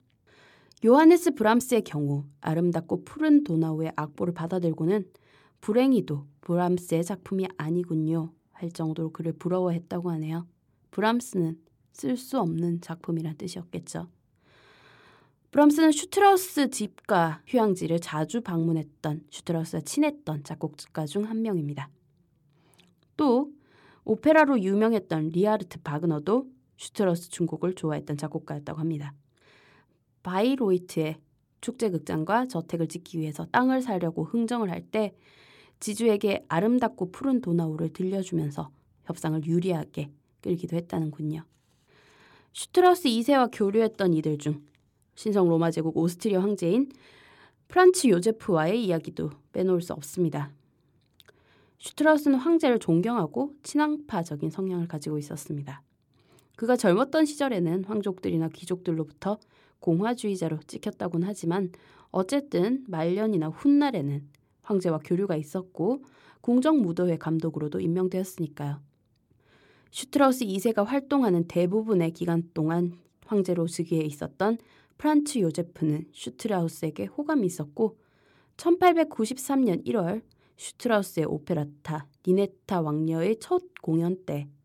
요하네스 브람스의 경우 아름답고 푸른 도나우의 악보를 받아들고는 불행히도 브람스의 작품이 아니군요. 할 정도로 그를 부러워했다고 하네요. 브람스는 쓸수 없는 작품이란 뜻이었겠죠. 브람스는 슈트라우스 집과 휴양지를 자주 방문했던 슈트라우스와 친했던 작곡가 중한 명입니다. 또 오페라로 유명했던 리하르트 바그너도 슈트러스 중국을 좋아했던 작곡가였다고 합니다.바이로이트의 축제 극장과 저택을 짓기 위해서 땅을 사려고 흥정을 할때 지주에게 아름답고 푸른 도나우를 들려주면서 협상을 유리하게 끌기도 했다는군요.슈트러스 2세와 교류했던 이들 중 신성 로마 제국 오스트리아 황제인 프란츠 요제프와의 이야기도 빼놓을 수 없습니다. 슈트라우스는 황제를 존경하고 친황파적인 성향을 가지고 있었습니다. 그가 젊었던 시절에는 황족들이나 귀족들로부터 공화주의자로 찍혔다고는 하지만 어쨌든 말년이나 훗날에는 황제와 교류가 있었고 공정무도회 감독으로도 임명되었으니까요. 슈트라우스 2세가 활동하는 대부분의 기간 동안 황제로 즉위해 있었던 프란츠 요제프는 슈트라우스에게 호감이 있었고 1893년 1월 슈트라우스의 오페라타, 니네타 왕녀의 첫 공연 때,